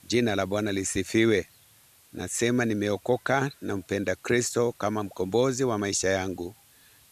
jina la bwana lisifiwe nasema nimeokoka na mpenda kristo kama mkombozi wa maisha yangu